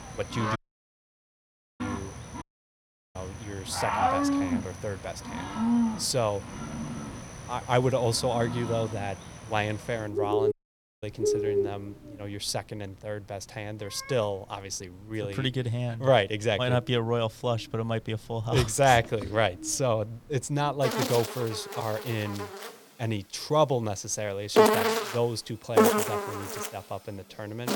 what you do you know, your second best hand or third best hand. So, I, I would also argue, though, that Landfair and Rollins, really considering them, you know, your second and third best hand, they're still obviously really a pretty good hand, right? Exactly. Might not be a royal flush, but it might be a full house. Exactly, right. So it's not like the Gophers are in any trouble necessarily. It's just that those two players will definitely need to step up in the tournament.